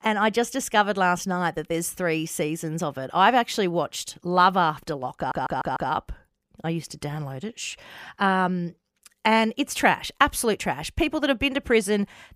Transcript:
and i just discovered last night that there's three seasons of it i've actually watched love after lockup i used to download it um, and it's trash absolute trash people that have been to prison